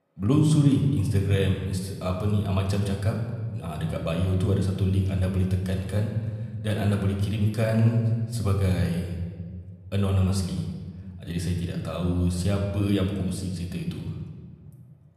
bluesuri Instagram apa ni macam cakap dekat bio tu ada satu link anda boleh tekankan dan anda boleh kirimkan sebagai anonymously jadi saya tidak tahu siapa yang berkongsi cerita itu